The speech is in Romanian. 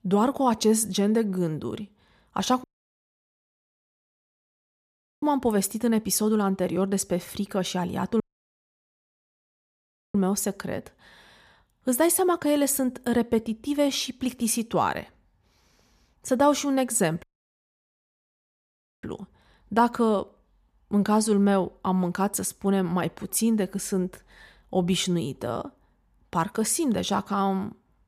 doar cu acest gen de gânduri, așa cum am povestit în episodul anterior despre frică și aliatul meu secret, îți dai seama că ele sunt repetitive și plictisitoare. Să dau și un exemplu. Dacă în cazul meu am mâncat, să spunem, mai puțin decât sunt obișnuită, parcă simt deja că am